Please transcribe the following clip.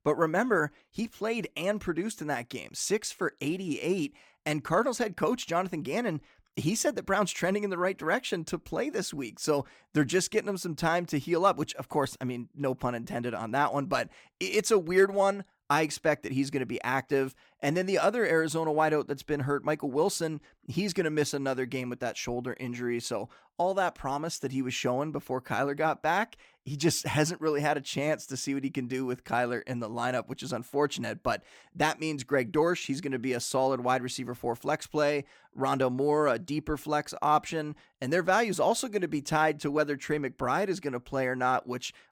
But remember, he played and produced in that game. Six for 88. And Cardinals head coach Jonathan Gannon, he said that Brown's trending in the right direction to play this week. So they're just getting him some time to heal up, which of course, I mean, no pun intended on that one, but it's a weird one. I expect that he's going to be active. And then the other Arizona wideout that's been hurt, Michael Wilson, he's going to miss another game with that shoulder injury. So, all that promise that he was showing before Kyler got back, he just hasn't really had a chance to see what he can do with Kyler in the lineup, which is unfortunate. But that means Greg Dorsch, he's going to be a solid wide receiver for flex play. Rondo Moore, a deeper flex option. And their value is also going to be tied to whether Trey McBride is going to play or not, which